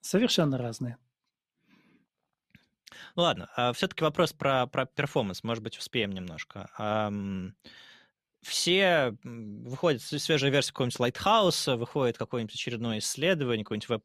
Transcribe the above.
Совершенно разные. Ну, ладно, uh, все-таки вопрос про перформанс. Может быть, успеем немножко. Um, все выходят, свежая версия какого-нибудь лайтхауса, выходит какое-нибудь очередное исследование, какой-нибудь